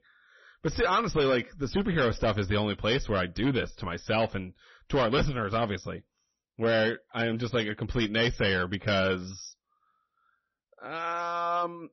But see, honestly, like, the superhero stuff is the only place where I do this to myself and to our listeners, obviously, where I am just like a complete naysayer because, um,